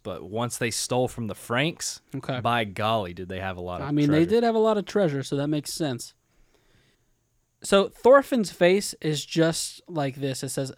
but once they stole from the franks okay. by golly did they have a lot of i mean treasure. they did have a lot of treasure so that makes sense so thorfinn's face is just like this it says